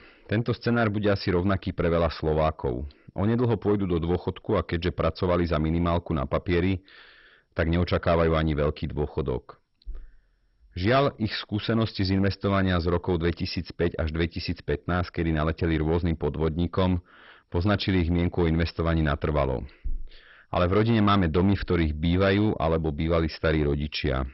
Tento scenár bude asi rovnaký pre veľa Slovákov. Onedlho pôjdu do dôchodku a keďže pracovali za minimálku na papiery, tak neočakávajú ani veľký dôchodok. Žiaľ, ich skúsenosti z investovania z rokov 2005 až 2015, kedy naleteli rôznym podvodníkom, poznačili ich mienku o investovaní na trvalo. Ale v rodine máme domy, v ktorých bývajú alebo bývali starí rodičia.